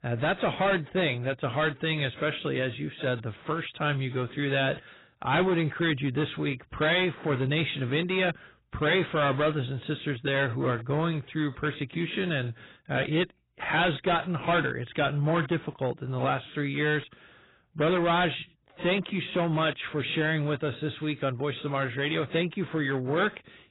Uh, that's a hard thing. That's a hard thing, especially as you said, the first time you go through that. I would encourage you this week, pray for the nation of India, pray for our brothers and sisters there who are going through persecution, and uh, it is. Has gotten harder. It's gotten more difficult in the last three years. Brother Raj, thank you so much for sharing with us this week on Voice of the Martyrs Radio. Thank you for your work